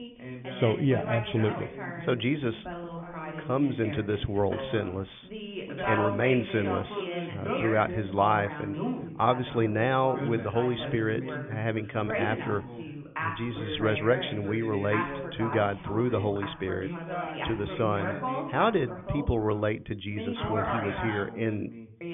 So, yeah, absolutely. So Jesus comes into this world sinless and remains sinless uh, throughout his life, and obviously now with the Holy Spirit having come after Jesus' resurrection, we relate to God through the Holy Spirit to the Son. How did people relate to Jesus when he was here in